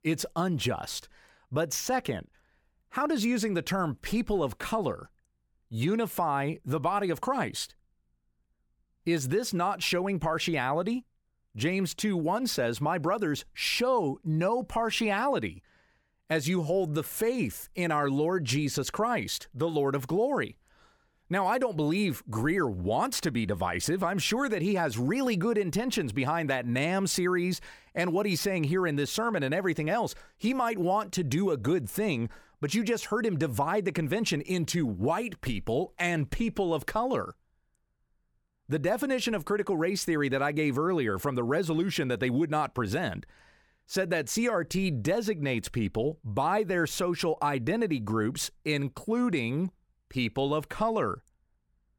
It's unjust. But second, how does using the term people of color unify the body of Christ? Is this not showing partiality? James 2:1 says, "My brothers, show no partiality." As you hold the faith in our Lord Jesus Christ, the Lord of glory. Now, I don't believe Greer wants to be divisive. I'm sure that he has really good intentions behind that NAM series and what he's saying here in this sermon and everything else. He might want to do a good thing, but you just heard him divide the convention into white people and people of color. The definition of critical race theory that I gave earlier from the resolution that they would not present said that CRT designates people by their social identity groups including people of color.